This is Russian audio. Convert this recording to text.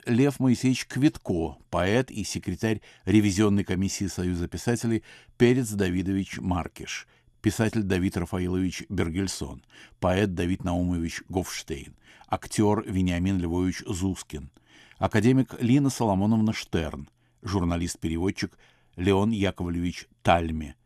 Лев Моисеевич Квитко, поэт и секретарь Ревизионной комиссии Союза писателей Перец Давидович Маркиш, писатель Давид Рафаилович Бергельсон, поэт Давид Наумович Гофштейн, актер Вениамин Львович Зускин, академик Лина Соломоновна Штерн, журналист-переводчик. Леон Яковлевич Тальми,